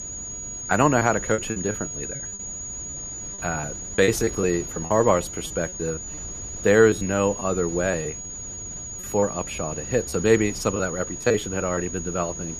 "I don't know how to coach him differently." There, uh basically, from Harbaugh's perspective there is no other way for upshaw to hit so maybe some of that reputation had already been developing